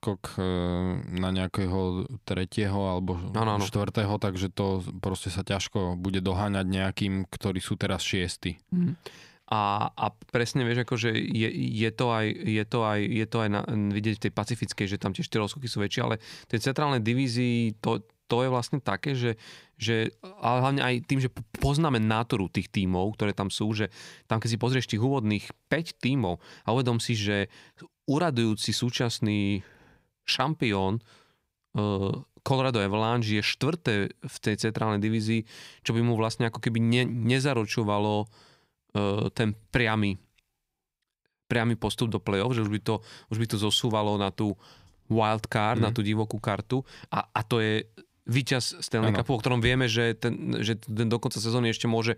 na nejakého tretieho alebo štvrtého, takže to proste sa ťažko bude doháňať nejakým, ktorí sú teraz šiesti. A, a presne vieš, akože je, je, to aj, je to aj, je to aj na, vidieť v tej pacifickej, že tam tie štyroskoky sú väčšie, ale tej centrálne divízii, to, to je vlastne také, že, že... ale hlavne aj tým, že poznáme nátoru tých tímov, ktoré tam sú. že Tam, keď si pozrieš tých úvodných 5 tímov a uvedom si, že uradujúci súčasný šampión uh, Colorado Avalanche je štvrté v tej centrálnej divízii, čo by mu vlastne ako keby ne, nezaručovalo uh, ten priamy, priamy postup do play-off, že už by to už by to zosúvalo na tú wild card, mm. na tú divokú kartu. A, a to je... Výťaz Stanley Cupu, o ktorom vieme, že, ten, že ten do konca sezóny ešte môže